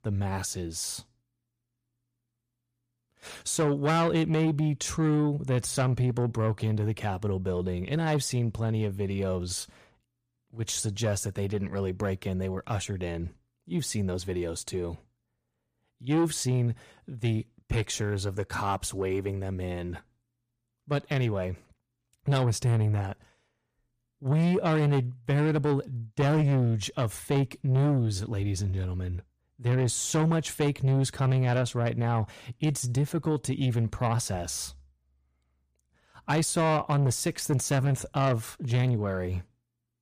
the masses. So, while it may be true that some people broke into the Capitol building, and I've seen plenty of videos which suggest that they didn't really break in, they were ushered in. You've seen those videos too. You've seen the pictures of the cops waving them in. But anyway, notwithstanding that, we are in a veritable deluge of fake news, ladies and gentlemen. There is so much fake news coming at us right now; it's difficult to even process. I saw on the sixth and seventh of January.